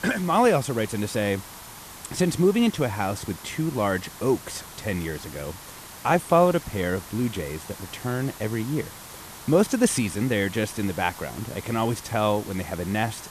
Molly also writes in to say Since moving into a house with two large oaks 10 years ago, I've followed a pair of blue jays that return every year. Most of the season, they're just in the background. I can always tell when they have a nest